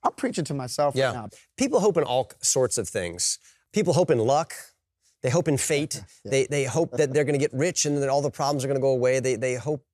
I'm preaching to myself yeah. right now. People hope in all sorts of things. People hope in luck. They hope in fate. yeah. They they hope that they're going to get rich and that all the problems are going to go away. They, they hope